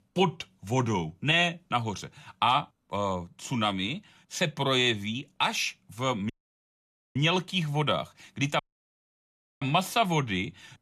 pod vodou, ne nahoře. A tsunami se projeví až v mělkých vodách, kdy ta masa vody